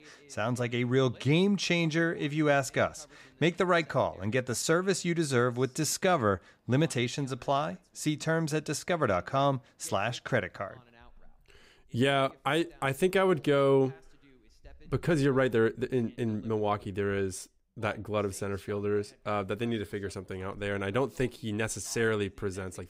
Sounds like a real game changer if you ask us. Make the right call and get the service you deserve with Discover. Limitations apply? See terms at discover.com/slash credit card. Yeah, I, I think I would go because you're right there in, in Milwaukee, there is that glut of center fielders uh, that they need to figure something out there. And I don't think he necessarily presents